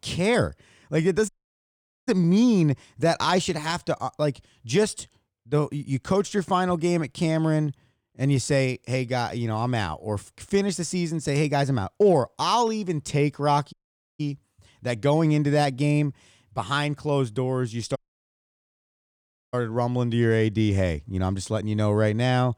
care. Like it doesn't mean that I should have to uh, like just though you coached your final game at Cameron and you say hey guy you know i'm out or finish the season say hey guys i'm out or i'll even take rocky that going into that game behind closed doors you started rumbling to your ad hey you know i'm just letting you know right now